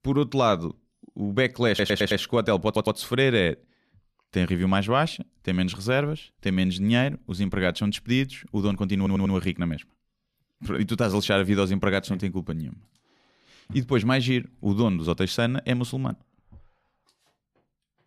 Por outro lado, o backlash que o hotel pode sofrer é. Tem a review mais baixa, tem menos reservas, tem menos dinheiro, os empregados são despedidos, o dono continua rico na mesma. E tu estás a deixar a vida aos empregados, Sim. não tem culpa nenhuma. E depois, mais giro, o dono dos hotéis sana é muçulmano.